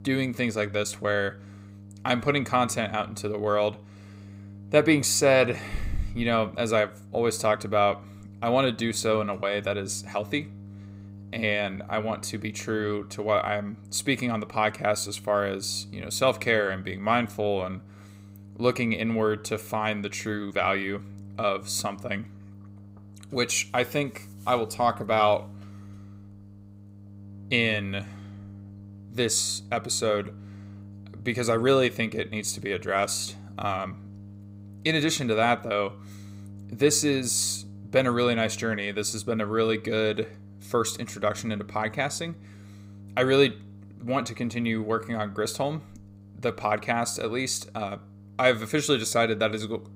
Doing things like this where I'm putting content out into the world. That being said, you know, as I've always talked about, I want to do so in a way that is healthy. And I want to be true to what I'm speaking on the podcast as far as, you know, self care and being mindful and looking inward to find the true value of something, which I think I will talk about in. This episode, because I really think it needs to be addressed. Um, in addition to that, though, this has been a really nice journey. This has been a really good first introduction into podcasting. I really want to continue working on Gristholm, the podcast. At least, uh, I have officially decided that is